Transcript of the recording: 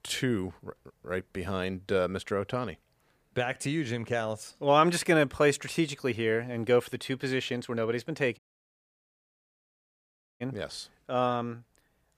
two, right behind uh, Mister Otani. Back to you, Jim Callis. Well, I'm just going to play strategically here and go for the two positions where nobody's been taken. Yes. Um,